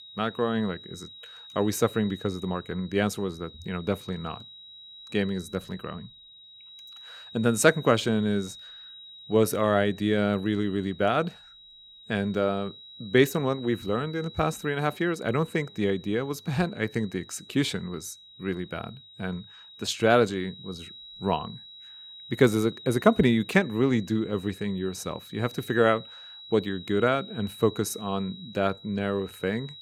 not growing like is it are we suffering because of the market and the answer was that you know definitely not gaming is definitely growing and then the second question is was our idea really really bad and uh, based on what we've learned in the past three and a half years i don't think the idea was bad i think the execution was really bad and the strategy was wrong because as a, as a company you can't really do everything yourself you have to figure out what you're good at and focus on that narrow thing